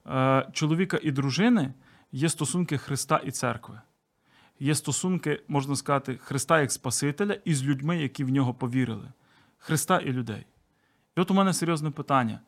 чоловіка і дружини є стосунки Христа і церкви, є стосунки, можна сказати, Христа як Спасителя із людьми, які в нього повірили, Христа і людей. І от у мене серйозне питання: